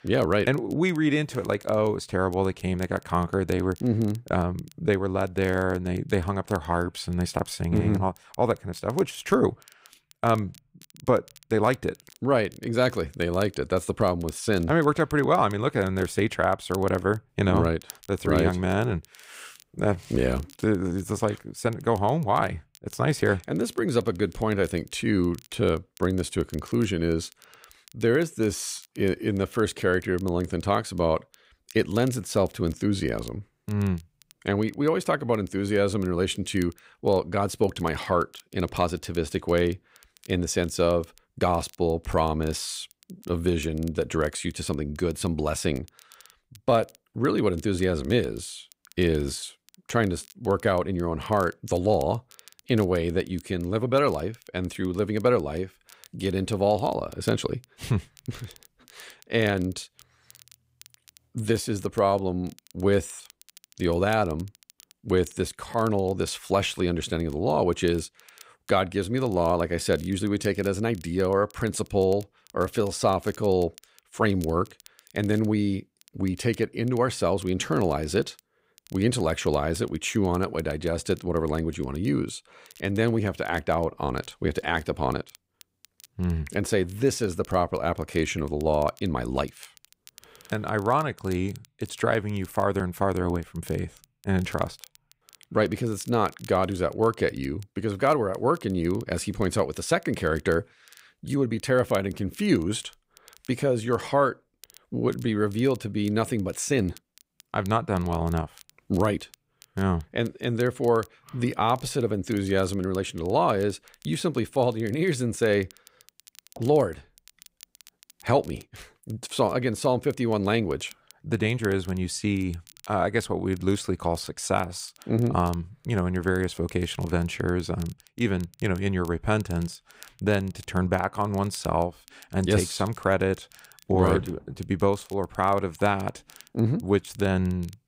yeah right and we read into it like oh it's terrible they came they got conquered they were mm-hmm. um they were led there and they they hung up their harps and they stopped singing mm-hmm. and all all that kind of stuff which is true um but they liked it right exactly they liked it that's the problem with sin i mean it worked out pretty well i mean look at them they're satraps or whatever you know right the three right. young men and uh, yeah it's just like send it go home why it's nice here. And this brings up a good point, I think, too, to bring this to a conclusion is there is this in the first character Melanchthon talks about it lends itself to enthusiasm. Mm. And we, we always talk about enthusiasm in relation to, well, God spoke to my heart in a positivistic way, in the sense of gospel, promise, a vision that directs you to something good, some blessing. But really, what enthusiasm is, is trying to work out in your own heart the law in a way that you can live a better life and through living a better life get into valhalla essentially and this is the problem with the old adam with this carnal this fleshly understanding of the law which is god gives me the law like i said usually we take it as an idea or a principle or a philosophical framework and then we we take it into ourselves we internalize it we intellectualize it, we chew on it, we digest it, whatever language you want to use. And then we have to act out on it. We have to act upon it mm. and say, this is the proper application of the law in my life. And ironically, it's driving you farther and farther away from faith and trust. Right. Because it's not God who's at work at you. Because if God were at work in you, as he points out with the second character, you would be terrified and confused because your heart would be revealed to be nothing but sin. I've not done well enough right yeah and and therefore the opposite of enthusiasm in relation to law is you simply fall to your knees and say lord help me so again psalm 51 language the danger is when you see uh, i guess what we would loosely call success mm-hmm. um you know in your various vocational ventures um even you know in your repentance then to turn back on oneself and yes. take some credit or right. to be boastful or proud of that, mm-hmm. which then